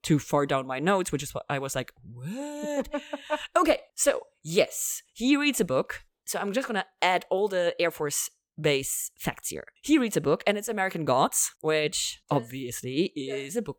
too far down my notes which is why i was like what okay so yes he reads a book so i'm just gonna add all the air force Base facts here. He reads a book and it's American Gods, which Does, obviously yeah. is a book